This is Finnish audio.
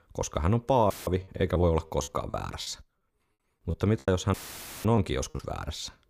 Koska hän on paavi, eikä voi olla koskaan väärässä. Mutta mitä jos hän onkin joskus väärässä?